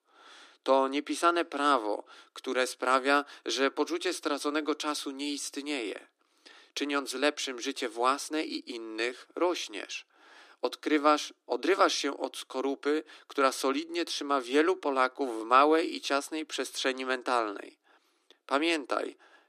To niepisane prawo, które sprawia, że poczucie straconego czasu nie istnieje. Czyniąc lepszym życie własne i innych rośniesz, Odkrywasz, odrywasz się od skorupy, która solidnie trzyma wielu Polaków w małej i ciasnej przestrzeni mentalnej. Pamiętaj,